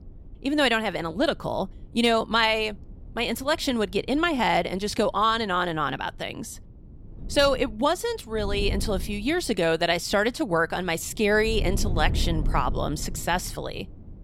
even though I don't have analytical, you know, my my intellection would get in my head and just go on and on and on about things. So, it wasn't really until a few years ago that I started to work on my scary intellection problem successfully.